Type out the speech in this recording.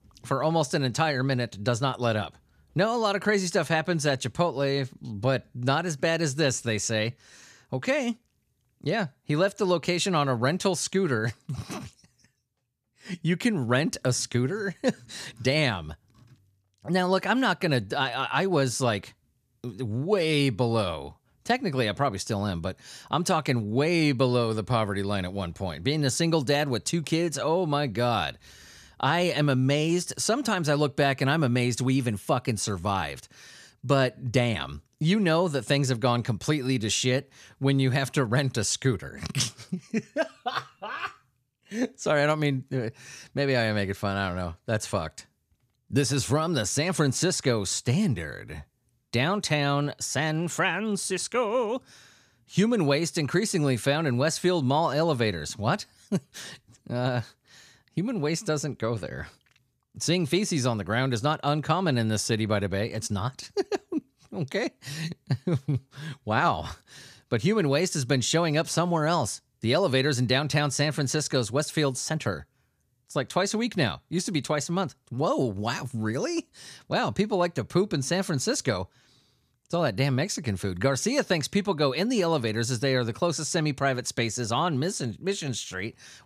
for almost an entire minute, does not let up. No, a lot of crazy stuff happens at Chipotle, but not as bad as this, they say. Okay. Yeah. He left the location on a rental scooter. you can rent a scooter? Damn. Now, look, I'm not going to. I was like way below. Technically, I probably still am, but I'm talking way below the poverty line at one point. Being a single dad with two kids, oh my God. I am amazed. Sometimes I look back and I'm amazed we even fucking survived. But damn, you know that things have gone completely to shit when you have to rent a scooter. Sorry, I don't mean, maybe I make it fun. I don't know. That's fucked. This is from the San Francisco Standard. Downtown San Francisco. Human waste increasingly found in Westfield Mall elevators. What? uh human waste doesn't go there. Seeing feces on the ground is not uncommon in this city by the bay. It's not. okay. wow. But human waste has been showing up somewhere else. The elevators in downtown San Francisco's Westfield Center. It's like twice a week now. Used to be twice a month. Whoa! Wow! Really? Wow! People like to poop in San Francisco. It's all that damn Mexican food. Garcia thinks people go in the elevators as they are the closest semi-private spaces on Mission Street,